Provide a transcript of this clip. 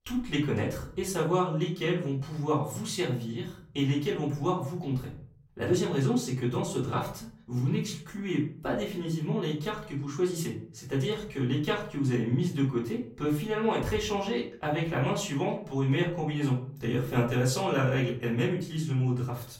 toutes les connaître et savoir lesquelles vont pouvoir vous servir et lesquelles vont pouvoir vous contrer. La deuxième raison, c'est que dans ce draft, vous n'excluez pas définitivement les cartes que vous choisissez. C'est-à-dire que les cartes que vous avez mises de côté peuvent finalement être échangées avec la main suivante pour une meilleure combinaison. D'ailleurs, fait intéressant, la règle elle-même utilise le mot draft.